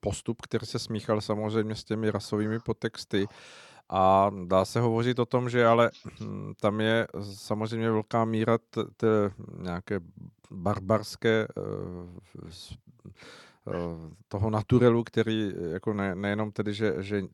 postup, který se smíchal samozřejmě s těmi rasovými potexty. A dá se hovořit o tom, že ale tam je samozřejmě velká míra t- t- nějaké barbarské s- s- toho naturelu, který jako ne, nejenom tedy, že, že